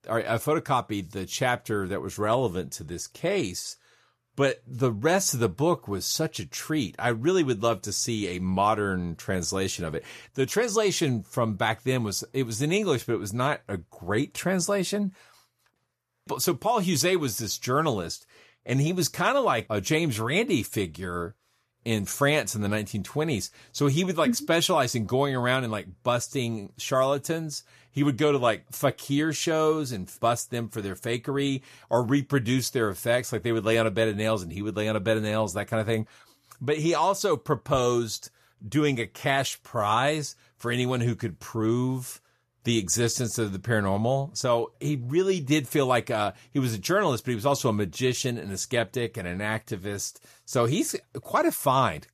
I photocopied the chapter that was relevant to this case, but the rest of the book was such a treat. I really would love to see a modern translation of it. The translation from back then was it was in English, but it was not a great translation but so Paul Huse was this journalist, and he was kind of like a James Randy figure in France in the nineteen twenties, so he would like specialize in going around and like busting charlatans. He would go to like fakir shows and bust them for their fakery or reproduce their effects. Like they would lay on a bed of nails and he would lay on a bed of nails, that kind of thing. But he also proposed doing a cash prize for anyone who could prove the existence of the paranormal. So he really did feel like a, he was a journalist, but he was also a magician and a skeptic and an activist. So he's quite a find,